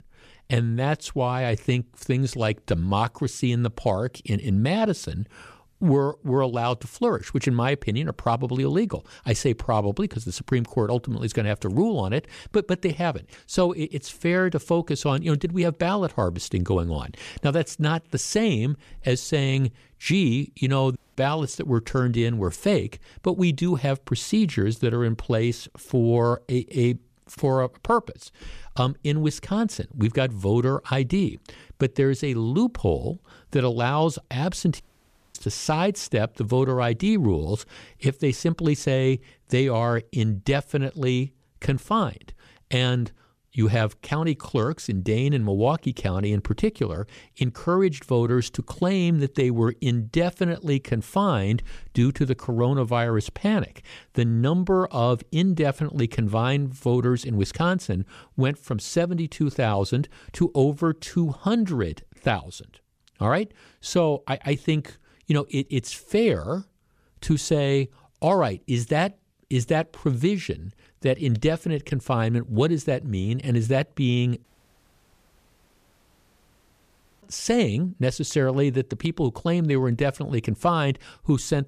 and that's why I think things like democracy in the park in in Madison were were allowed to flourish, which in my opinion are probably illegal. I say probably because the Supreme Court ultimately is going to have to rule on it, but but they haven't. So it's fair to focus on you know did we have ballot harvesting going on? Now that's not the same as saying gee you know these ballots that were turned in were fake, but we do have procedures that are in place for a. a for a purpose um, in wisconsin we've got voter id but there's a loophole that allows absentee voters to sidestep the voter id rules if they simply say they are indefinitely confined and you have county clerks in dane and milwaukee county in particular encouraged voters to claim that they were indefinitely confined due to the coronavirus panic the number of indefinitely confined voters in wisconsin went from 72,000 to over 200,000 all right so i, I think you know it, it's fair to say all right is that, is that provision that indefinite confinement—what does that mean, and is that being not saying necessarily that the people who claim they were indefinitely confined, who